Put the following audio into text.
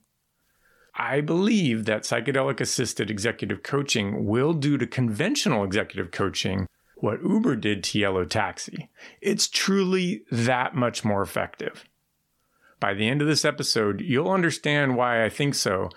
I believe that psychedelic assisted executive coaching will do to conventional executive coaching what Uber did to Yellow Taxi. It's truly that much more effective. By the end of this episode, you'll understand why I think so,